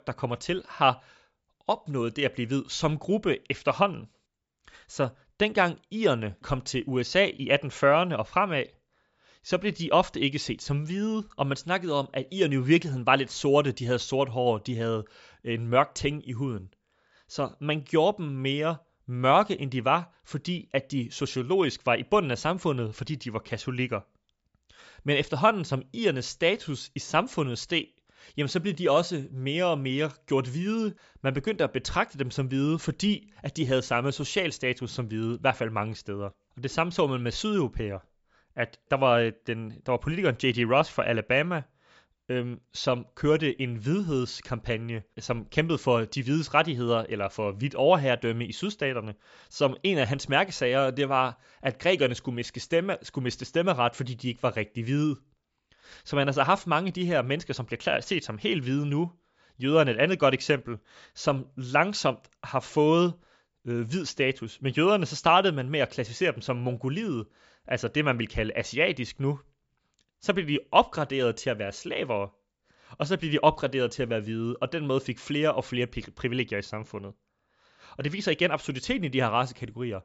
der kommer til, har opnået det at blive hvid som gruppe efterhånden. Så dengang irerne kom til USA i 1840'erne og fremad, så blev de ofte ikke set som hvide. Og man snakkede om, at irerne i virkeligheden var lidt sorte. De havde sort hår, de havde en mørk ting i huden. Så man gjorde dem mere mørke, end de var, fordi at de sociologisk var i bunden af samfundet, fordi de var katolikker. Men efterhånden som irernes status i samfundet steg, jamen så blev de også mere og mere gjort hvide. Man begyndte at betragte dem som hvide, fordi at de havde samme social status som hvide, i hvert fald mange steder. Og det samme så man med sydeuropæer. At der var, den, der var politikeren J.D. Ross fra Alabama, som kørte en hvidhedskampagne, som kæmpede for de hvides rettigheder, eller for hvidt overherredømme i sydstaterne, som en af hans mærkesager, det var, at grækerne skulle, stemme, skulle miste stemmeret, fordi de ikke var rigtig hvide. Så man altså har haft mange af de her mennesker, som bliver klar set som helt hvide nu, jøderne er et andet godt eksempel, som langsomt har fået øh, hvid status. Men jøderne så startede man med at klassificere dem som mongoliet, altså det man vil kalde asiatisk nu, så blev de opgraderet til at være slaver, og så blev de opgraderet til at være hvide, og den måde fik flere og flere privilegier i samfundet. Og det viser igen absurditeten i de her rasekategorier,